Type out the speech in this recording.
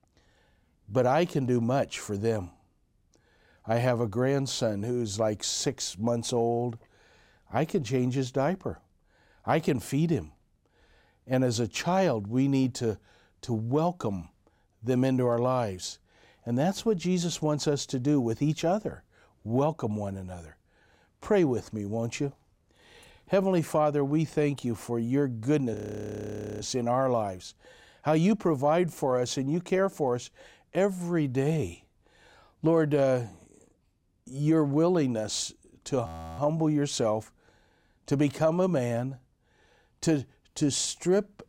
But I can do much for them. I have a grandson who's like six months old. I can change his diaper, I can feed him. And as a child, we need to, to welcome them into our lives. And that's what Jesus wants us to do with each other welcome one another. Pray with me, won't you? Heavenly Father, we thank you for your goodness in our lives, how you provide for us and you care for us every day. Lord, uh, your willingness to humble yourself, to become a man, to, to strip